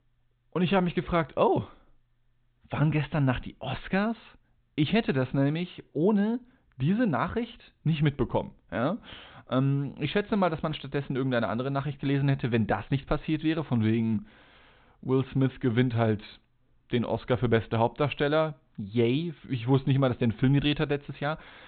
Und ich habe mich gefragt, oh, waren gestern Nacht die Oscars? Ich hätte das nämlich ohne diese Nachricht nicht mitbekommen. Ja? Ähm, ich schätze mal, dass man stattdessen irgendeine andere Nachricht gelesen hätte, wenn das nicht passiert wäre. Von wegen Will Smith gewinnt halt den Oscar für beste Hauptdarsteller. Yay. Ich wusste nicht mal, dass der einen Film gedreht hat letztes Jahr.